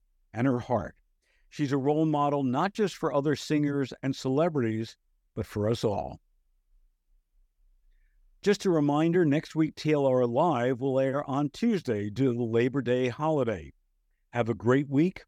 and her heart. She's a role model not just for other singers and celebrities, but for us all. Just a reminder, next week TLR Live will air on Tuesday during the Labor Day holiday. Have a great week,